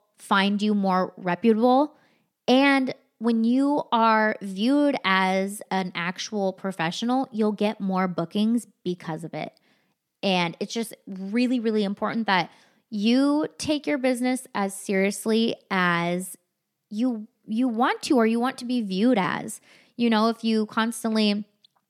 find you more reputable. And when you are viewed as an actual professional, you'll get more bookings because of it. And it's just really, really important that you take your business as seriously as you. You want to, or you want to be viewed as, you know, if you constantly